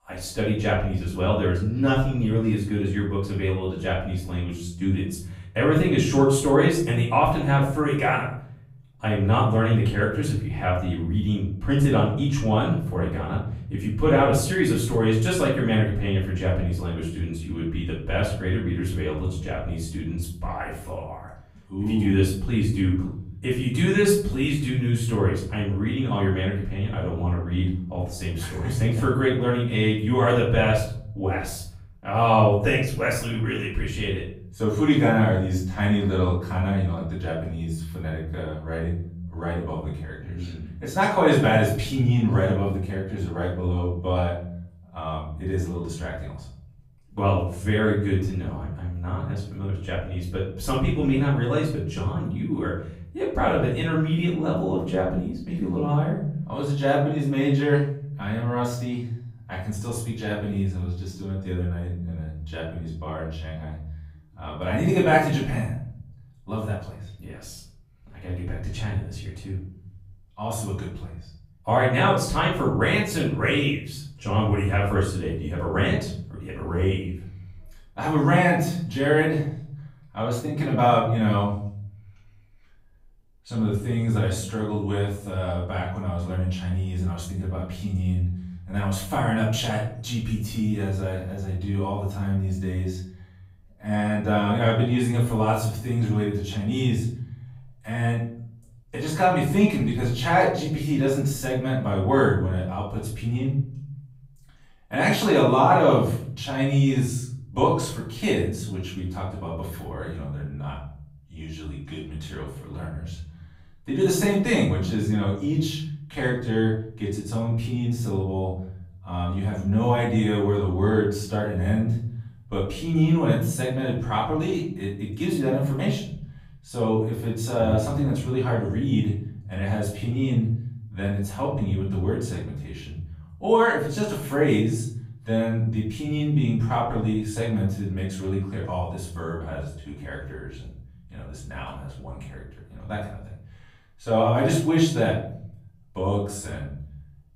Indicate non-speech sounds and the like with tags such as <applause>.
I study Japanese as well. There's nothing nearly as good as your books available to Japanese language students. Everything is short stories and they often have furigana." I am not learning the characters. If you have the reading printed on each one for a gana, if you put out a series of stories just like your manner companion for Japanese language students, you would be the best graded readers available to Japanese students by far. Ooh. If you do this, please do. If you do this, please do new stories. I'm reading all your manner companion. I don't want to read all the same stories. <laughs> thanks for a great learning aid. You are the best, Wes. Oh, well, thanks, Wesley. We really appreciate it. So, furigana are these tiny little kana, you know, like the Japanese phonetic uh, writing, right above the characters. Mm. It's not quite as bad as pinyin right above the characters or right below, but um, it is a little distracting also. Well, very good to know. I, I'm not as familiar with Japanese, but some people may not realize, but John, you are, yeah, proud of an intermediate level of Japanese, maybe a little higher. I was a Japanese major. I am rusty. I can still speak Japanese. I was just doing it the other night in a Japanese bar in Shanghai. Uh, but i need to get back to japan love that place yes i gotta get back to china this year too also a good place all right now it's time for rants and raves john what do you have for us today do you have a rant or do you have a rave i have a rant jared i was thinking about you know some of the things that i struggled with uh, back when i was learning chinese and i was thinking about pinyin and then i was firing up chat gpt as i as i do all the time these days and, uh, you know, I've been using it for lots of things related to Chinese. And it just got me thinking because chat GPT doesn't segment by word when it outputs pinyin. And actually, a lot of Chinese books for kids, which we've talked about before, you know, they're not usually good material for learners. They do the same thing, which is, you know, each character gets its own pinyin syllable. Um, you have no idea where the words start and end but pinyin when it's segmented properly it, it gives you that information so if it's uh, something that's really hard to read and it has pinyin then it's helping you with the word segmentation or if it's just a phrase then the pinyin being properly segmented makes really clear oh this verb has two characters and you know this noun has one character you know that kind of thing so um, i just wish that books and